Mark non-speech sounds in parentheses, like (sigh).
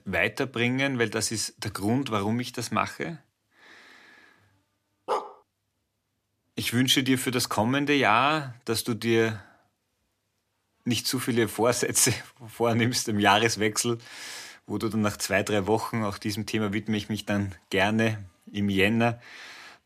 weiterbringen, weil das ist der Grund, warum ich das mache. Ich wünsche dir für das kommende Jahr, dass du dir nicht zu viele Vorsätze (laughs) vornimmst im Jahreswechsel, wo du dann nach zwei, drei Wochen, auch diesem Thema widme ich mich dann gerne im Jänner,